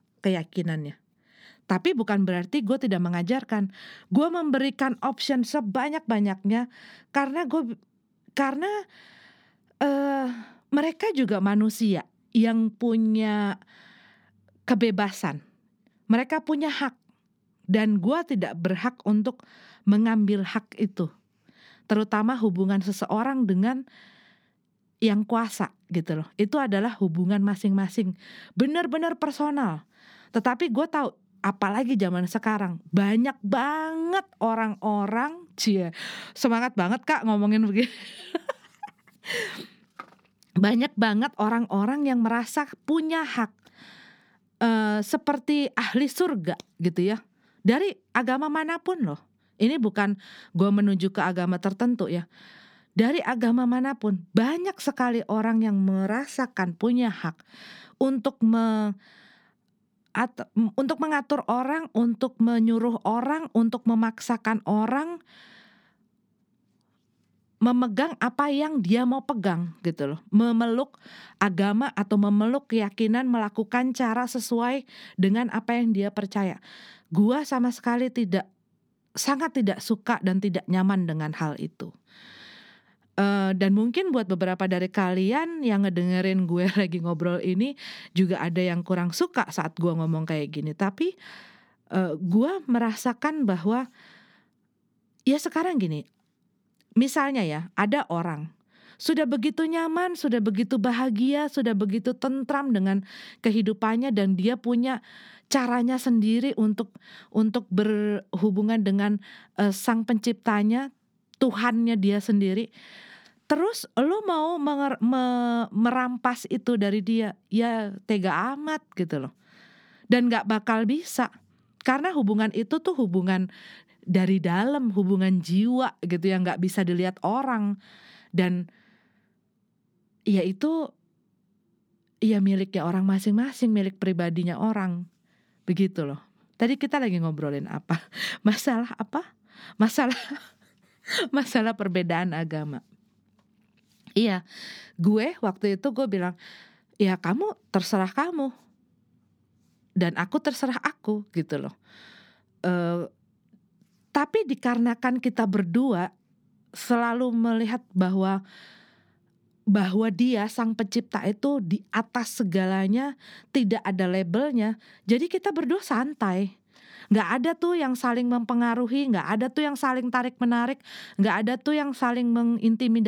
keyakinannya tapi bukan berarti gue tidak mengajarkan. Gue memberikan option sebanyak banyaknya karena gue karena eh uh, mereka juga manusia yang punya kebebasan. Mereka punya hak dan gue tidak berhak untuk mengambil hak itu, terutama hubungan seseorang dengan yang kuasa gitu loh. Itu adalah hubungan masing-masing. Benar-benar personal. Tetapi gue tahu apalagi zaman sekarang banyak banget orang-orang dia semangat banget kak ngomongin begini banyak banget orang-orang yang merasa punya hak e, seperti ahli surga gitu ya dari agama manapun loh ini bukan gue menuju ke agama tertentu ya dari agama manapun banyak sekali orang yang merasakan punya hak untuk me, At, untuk mengatur orang, untuk menyuruh orang, untuk memaksakan orang memegang apa yang dia mau pegang gitu loh, memeluk agama atau memeluk keyakinan melakukan cara sesuai dengan apa yang dia percaya. Gua sama sekali tidak sangat tidak suka dan tidak nyaman dengan hal itu. Uh, dan mungkin buat beberapa dari kalian yang ngedengerin gue lagi ngobrol ini juga ada yang kurang suka saat gue ngomong kayak gini. Tapi uh, gue merasakan bahwa ya sekarang gini, misalnya ya ada orang sudah begitu nyaman, sudah begitu bahagia, sudah begitu tentram dengan kehidupannya dan dia punya caranya sendiri untuk untuk berhubungan dengan uh, sang penciptanya. Tuhannya dia sendiri Terus lu mau menger, me, merampas itu dari dia Ya tega amat gitu loh Dan gak bakal bisa Karena hubungan itu tuh hubungan Dari dalam hubungan jiwa gitu yang Gak bisa dilihat orang Dan Ya itu Ya miliknya orang masing-masing Milik pribadinya orang Begitu loh Tadi kita lagi ngobrolin apa Masalah apa Masalah masalah perbedaan agama, iya, gue waktu itu gue bilang, ya kamu terserah kamu, dan aku terserah aku gitu loh, uh, tapi dikarenakan kita berdua selalu melihat bahwa bahwa dia sang pencipta itu di atas segalanya tidak ada labelnya, jadi kita berdua santai. Nggak ada tuh yang saling mempengaruhi, nggak ada tuh yang saling tarik-menarik, nggak ada tuh yang saling